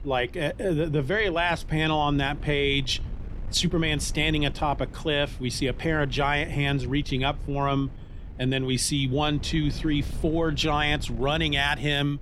like uh, the, the very last panel on that page, Superman standing atop a cliff. We see a pair of giant hands reaching up for him, and then we see one, two, three, four giants running at him